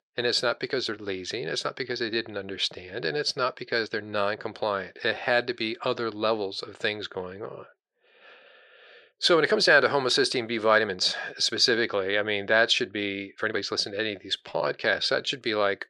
and it's not because they're lazy and it's not because they didn't understand and it's not because they're non-compliant it had to be other levels of things going on so, when it comes down to homocysteine B vitamins specifically, I mean, that should be for anybody who's listened to any of these podcasts, that should be like,